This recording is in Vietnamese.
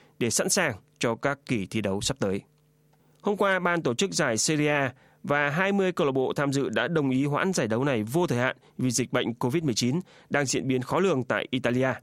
để sẵn sàng cho các kỳ thi đấu sắp tới. Hôm qua, ban tổ chức giải Serie và 20 câu lạc bộ tham dự đã đồng ý hoãn giải đấu này vô thời hạn vì dịch bệnh COVID-19 đang diễn biến khó lường tại Italia.